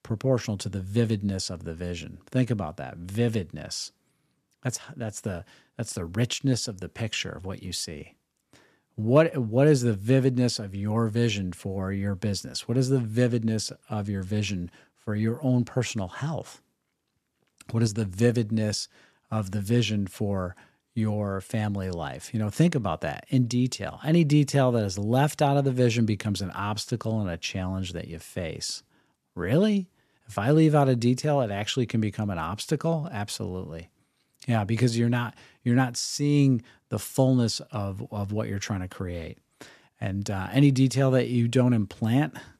proportional to the vividness of the vision. Think about that vividness. That's that's the that's the richness of the picture of what you see. What what is the vividness of your vision for your business? What is the vividness of your vision for your own personal health? What is the vividness? Of the vision for your family life, you know, think about that in detail. Any detail that is left out of the vision becomes an obstacle and a challenge that you face. Really, if I leave out a detail, it actually can become an obstacle. Absolutely, yeah, because you're not you're not seeing the fullness of of what you're trying to create. And uh, any detail that you don't implant,